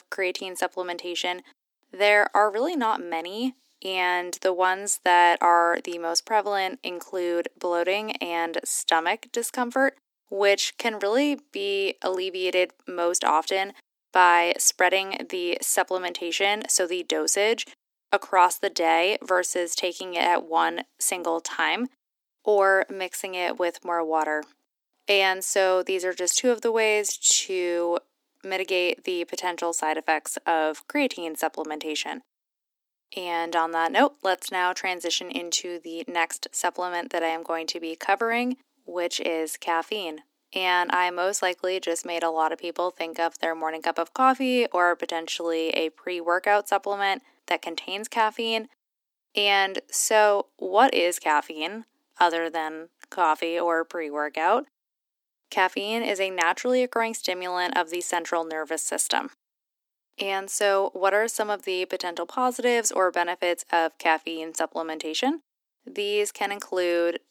creatine supplementation, there are really not many, and the ones that are the most prevalent include bloating and stomach discomfort, which can really be alleviated most often by spreading the supplementation, so the dosage, across the day versus taking it at one single time or mixing it with more water. And so these are just two of the ways to. Mitigate the potential side effects of creatine supplementation. And on that note, let's now transition into the next supplement that I am going to be covering, which is caffeine. And I most likely just made a lot of people think of their morning cup of coffee or potentially a pre workout supplement that contains caffeine. And so, what is caffeine other than coffee or pre workout? Caffeine is a naturally occurring stimulant of the central nervous system. And so, what are some of the potential positives or benefits of caffeine supplementation? These can include